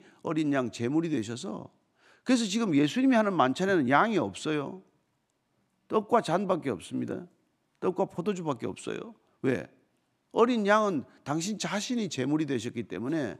어린양 제물이 되셔서. 그래서 지금 예수님이 하는 만찬에는 양이 없어요. 떡과 잔밖에 없습니다. 떡과 포도주밖에 없어요. 왜? 어린 양은 당신 자신이 제물이 되셨기 때문에